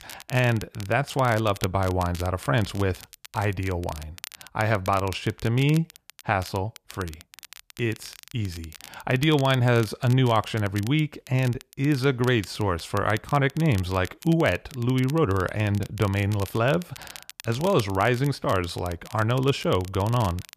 and that's why I love to buy wines out of France with Ideal Wine. I have bottles shipped to me, hassle free. It's easy. Ideal Wine has a new auction every week and is a great source for iconic names like Ouette, Louis Roder, and Domaine Lefleve, as well as rising stars like Arnaud Lachaud, Gonon,